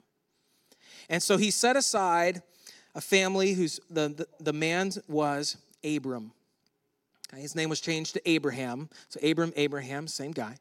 And so he set aside a family whose the, the, the man was Abram. His name was changed to Abraham. So, Abram, Abraham, same guy.